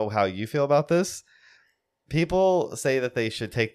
how you feel about this people say that they should